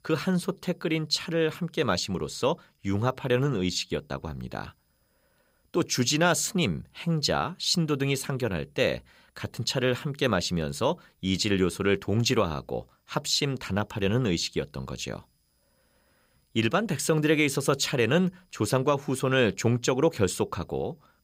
그 한솥에 끓인 차를 함께 마심으로써 융합하려는 의식이었다고 합니다. 또 주지나 스님, 행자, 신도 등이 상견할 때 같은 차를 함께 마시면서 이질 요소를 동질화하고 합심, 단합하려는 의식이었던 거지요. 일반 백성들에게 있어서 차례는 조상과 후손을 종적으로 결속하고